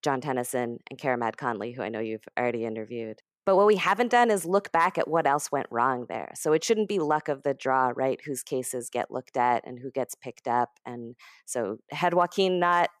John Tennyson, and Karamad Conley, who I know you've already interviewed. But what we haven't done is look back at what else went wrong there. So it shouldn't be luck of the draw, right? Whose cases get looked at and who gets picked up. And so had Joaquin not,